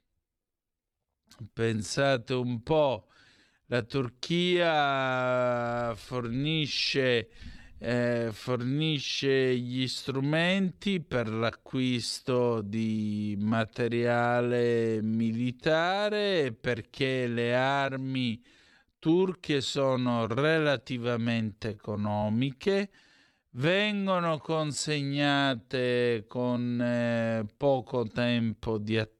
Pensate un po'. La Turchia fornisce, eh, fornisce gli strumenti per l'acquisto di materiale militare perché le armi turche sono relativamente economiche, vengono consegnate con eh, poco tempo di